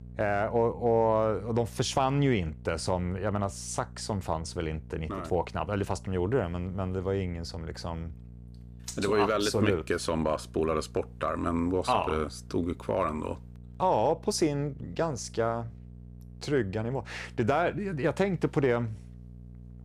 Eh, och, och, och de försvann ju inte. som, Jag menar, Saxon fanns väl inte 92 Nej. knappt. Eller fast de gjorde det, men, men, det, var liksom, men det var ju ingen som liksom... Det var ju väldigt mycket som bara spolades bort där, men Wassup ja. stod ju kvar ändå. Ja, på sin ganska trygga nivå. Det där, jag, jag tänkte på det...